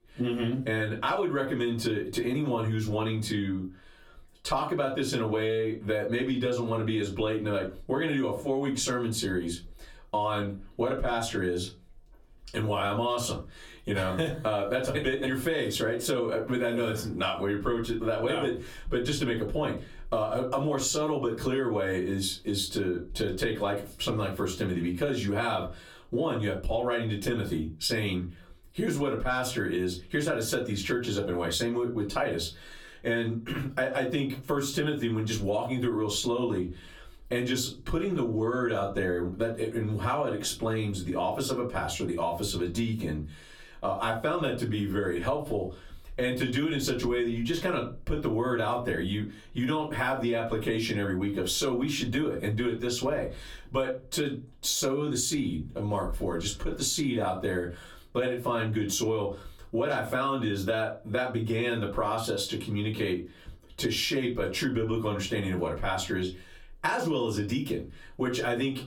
mm-hmm. and I would recommend to to anyone who's wanting to talk about this in a way that maybe doesn't want to be as blatant. Like we're going to do a four week sermon series on what a pastor is and why I'm awesome. You know, uh, that's a bit in your face, right? So but I know yeah. it's not we approach it that way, no. but but just to make a point, uh, a, a more subtle but clear way is is to to take like something like First Timothy because you have. One, you have Paul writing to Timothy saying, "Here's what a pastor is. Here's how to set these churches up in a way." Same with, with Titus, and I, I think First Timothy, when just walking through it real slowly and just putting the word out there that it, and how it explains the office of a pastor, the office of a deacon, uh, I found that to be very helpful, and to do it in such a way that you just kind of put the word out there. You you don't have the application every week of so we should do it and do it this way, but to sow the seed of mark 4, just put the seed out there, let it find good soil. what i found is that that began the process to communicate, to shape a true biblical understanding of what a pastor is, as well as a deacon, which i think